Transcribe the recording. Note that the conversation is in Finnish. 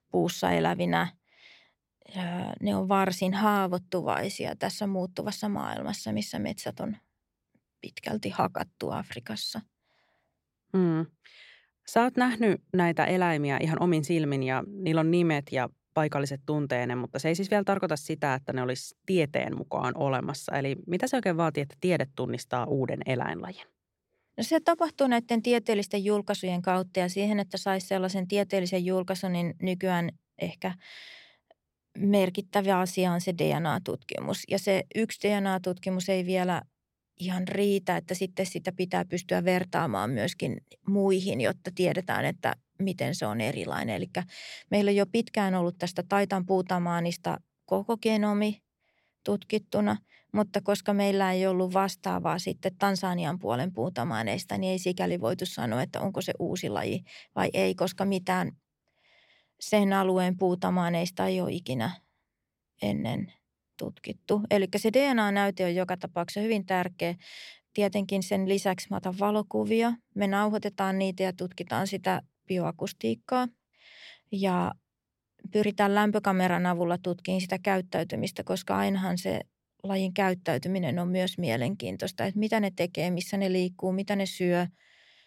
puussa elävinä, ne on varsin haavoittuvaisia tässä muuttuvassa maailmassa, missä metsät on pitkälti hakattu Afrikassa. Hmm. Sä oot nähnyt näitä eläimiä ihan omin silmin ja niillä on nimet ja paikalliset tunteenen, mutta se ei siis vielä tarkoita sitä, että ne olisi tieteen mukaan olemassa. Eli mitä se oikein vaatii, että tiedet tunnistaa uuden eläinlajin? No se tapahtuu näiden tieteellisten julkaisujen kautta ja siihen, että saisi sellaisen tieteellisen julkaisun, niin nykyään ehkä merkittävä asia on se DNA-tutkimus. Ja se yksi DNA-tutkimus ei vielä ihan riitä, että sitten sitä pitää pystyä vertaamaan myöskin muihin, jotta tiedetään, että miten se on erilainen. Eli meillä on jo pitkään ollut tästä taitan puutamaanista koko genomi tutkittuna, mutta koska meillä ei ollut vastaavaa sitten Tansanian puolen puutamaaneista, niin ei sikäli voitu sanoa, että onko se uusi laji vai ei, koska mitään sen alueen puutamaaneista ei ole ikinä ennen tutkittu. Eli se DNA-näyte on joka tapauksessa hyvin tärkeä. Tietenkin sen lisäksi me valokuvia. Me nauhoitetaan niitä ja tutkitaan sitä bioakustiikkaa. Ja pyritään lämpökameran avulla tutkimaan sitä käyttäytymistä, koska ainahan se lajin käyttäytyminen on myös mielenkiintoista. Että mitä ne tekee, missä ne liikkuu, mitä ne syö,